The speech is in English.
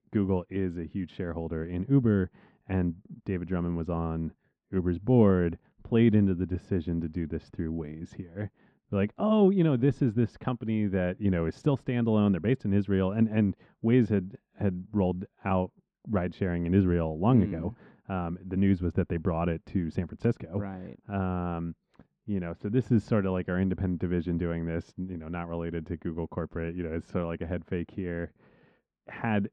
Google is a huge shareholder in Uber and David Drummond was on Uber's board played into the decision to do this through Waze here. They're like, oh, you know, this is this company that you know is still standalone. They're based in Israel, and and Waze had had rolled out ride sharing in Israel long ago mm. um, the news was that they brought it to San Francisco right um, you know so this is sort of like our independent division doing this you know not related to Google corporate you know it's sort of like a head fake here had